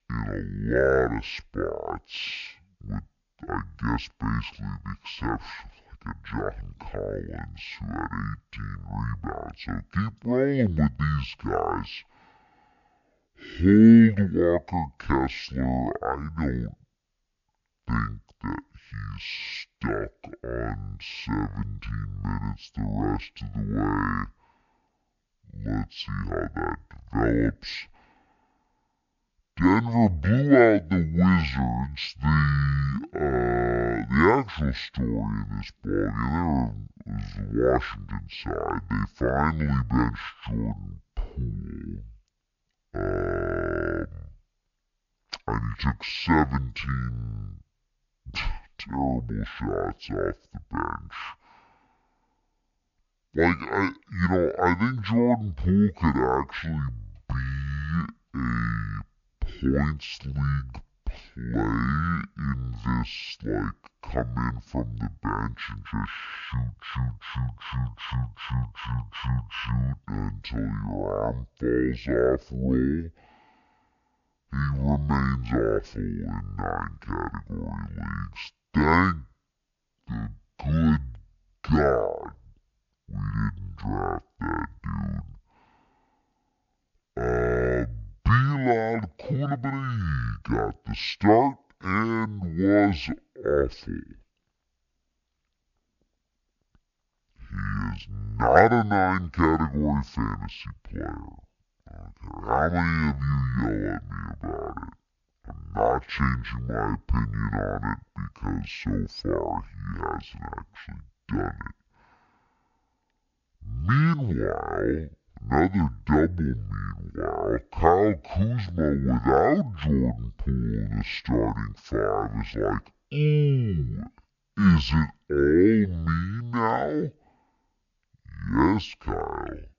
in a lot of spots, with I guess basically the exception of like a John Collins who had 18 rebounds. So keep rolling with these guys. Hold Walker Kessler. I don't think that he's stuck on 17 minutes the rest of the way. Let's see how that develops. Denver blew out the Wizards. The uh the actual story in this ball game, there was the Washington side. They finally benched Jordan Poole. Um, and he took 17 terrible shots off the bench. Like, I, you know, I think Jordan Poole could actually be a points league play in this, like, come in from the bench and just shoot, shoot, shoot, shoot, shoot, shoot, shoot, shoot, shoot until your arm falls off roll. He remains awful in nine category leagues. Thank the good God we didn't draft that dude. Uh, Bilal Koulibri got the start and was awful. He is not a nine category fantasy player. I don't care how many of you yell at me about it. I'm not changing my opinion on it because so far he hasn't actually done it. Meanwhile, another double, meanwhile, Kyle Kuzma without Jordan Poole in the starting five is like, ooh, is it all me now? Yes, Kyle,